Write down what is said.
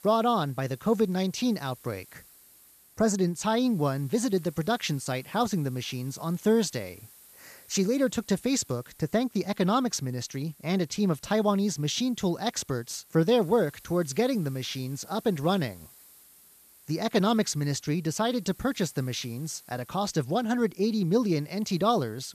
brought on by the COVID 19 outbreak. President Tsai Ing-wen visited the production site housing the machines on Thursday. She later took to Facebook to thank the Economics Ministry and a team of Taiwanese machine tool experts for their work towards getting the machines up and running. The Economics Ministry decided to purchase the machines at a cost of 180 million NT dollars,